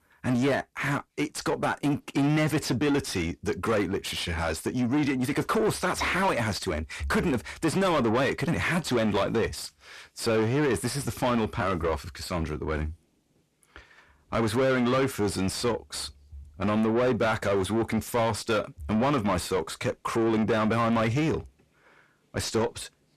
and yet how it's got that in- inevitability that great literature has that you read it and you think, of course, that's how it has to end. Couldn't have, there's no other way it couldn't. It had to end like this. So here it is. This is the final paragraph of Cassandra at the wedding. I was wearing loafers and socks, and on the way back, I was walking faster, and one of my socks kept crawling down behind my heel. I stopped